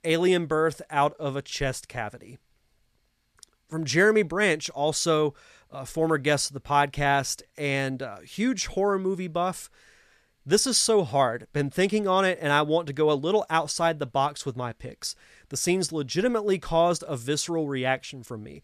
Alien Birth Out of a Chest Cavity. From Jeremy Branch, also a former guest of the podcast and a huge horror movie buff. This is so hard. Been thinking on it and I want to go a little outside the box with my picks. The scenes legitimately caused a visceral reaction from me.